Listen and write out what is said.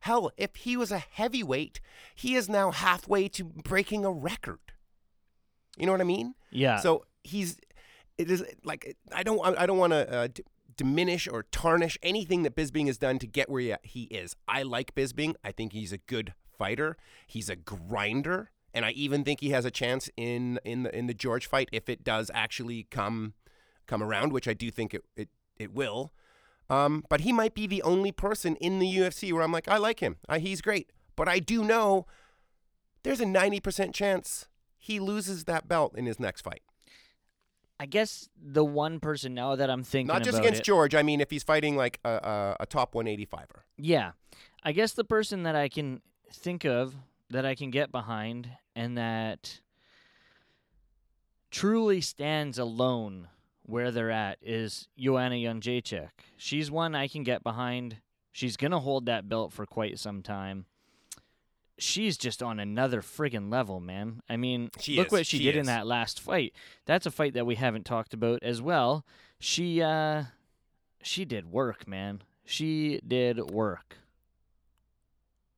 Hell, if he was a heavyweight, he is now halfway to breaking a record. You know what I mean? Yeah. So he's—it is like I don't—I don't, I don't want to. Uh, Diminish or tarnish anything that Bisbing has done to get where he is. I like Bisbing. I think he's a good fighter. He's a grinder, and I even think he has a chance in, in the in the George fight if it does actually come come around, which I do think it it it will. Um, but he might be the only person in the UFC where I'm like, I like him. He's great. But I do know there's a 90% chance he loses that belt in his next fight. I guess the one person now that I'm thinking not just about against it, George, I mean if he's fighting like a, a, a top 185er. Yeah, I guess the person that I can think of that I can get behind and that truly stands alone where they're at is Joanna Jacek. She's one I can get behind. She's gonna hold that belt for quite some time. She's just on another friggin' level, man. I mean, she look is. what she, she did is. in that last fight. That's a fight that we haven't talked about as well. She, uh, she did work, man. She did work.